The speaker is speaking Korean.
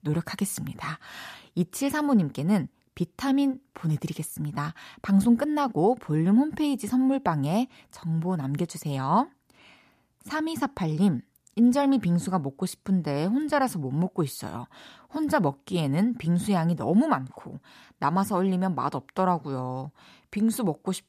노력하겠습니다. 2735님께는 비타민 보내드리겠습니다. 방송 끝나고 볼륨 홈페이지 선물방에 정보 남겨주세요. 3248님 인절미 빙수가 먹고 싶은데 혼자라서 못 먹고 있어요. 혼자 먹기에는 빙수 양이 너무 많고 남아서 얼리면 맛 없더라고요. 빙수 먹고